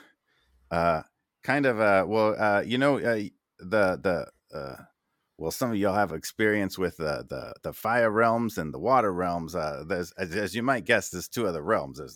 uh, kind of a well, uh, you know, uh, the the uh, well, some of y'all have experience with the the, the fire realms and the water realms. Uh, there's, as, as you might guess, there's two other realms: there's